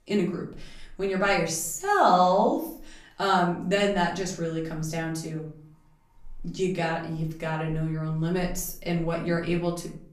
in a group. When you're by yourself, um, then that just really comes down to you got you've got to know your own limits and what you're able to